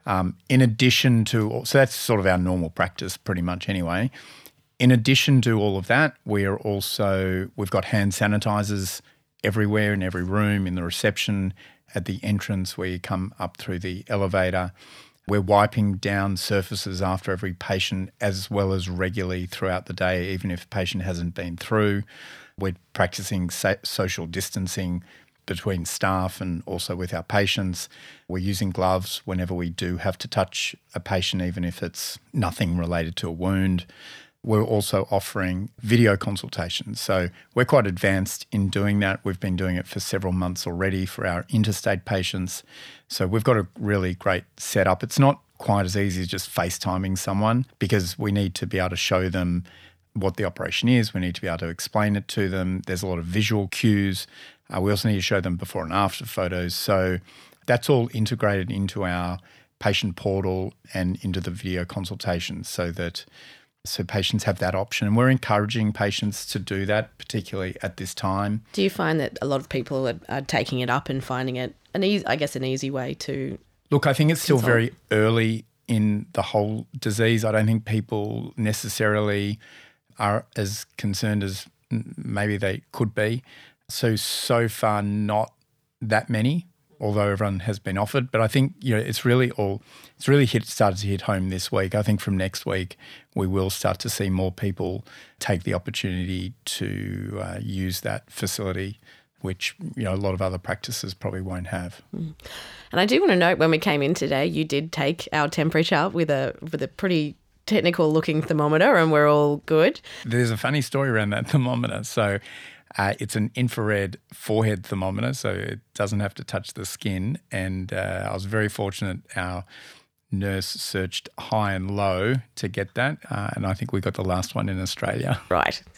in addition to, so that's sort of our normal practice pretty much anyway. In addition to all of that, we are also we've got hand sanitizers everywhere in every room, in the reception at the entrance where you come up through the elevator. We're wiping down surfaces after every patient as well as regularly throughout the day even if the patient hasn't been through. We're practicing social distancing between staff and also with our patients. We're using gloves whenever we do have to touch a patient even if it's nothing related to a wound. We're also offering video consultations. So we're quite advanced in doing that. We've been doing it for several months already for our interstate patients. So we've got a really great setup. It's not quite as easy as just FaceTiming someone because we need to be able to show them what the operation is. We need to be able to explain it to them. There's a lot of visual cues. Uh, we also need to show them before and after photos. So that's all integrated into our patient portal and into the video consultations so that so patients have that option and we're encouraging patients to do that particularly at this time do you find that a lot of people are, are taking it up and finding it an easy i guess an easy way to look i think it's still consult. very early in the whole disease i don't think people necessarily are as concerned as maybe they could be so so far not that many Although everyone has been offered, but I think you know it's really all it's really hit, started to hit home this week. I think from next week we will start to see more people take the opportunity to uh, use that facility, which you know a lot of other practices probably won't have. And I do want to note when we came in today, you did take our temperature with a with a pretty technical looking thermometer, and we're all good. There's a funny story around that thermometer, so. Uh, it's an infrared forehead thermometer, so it doesn't have to touch the skin. And uh, I was very fortunate; our nurse searched high and low to get that, uh, and I think we got the last one in Australia. Right,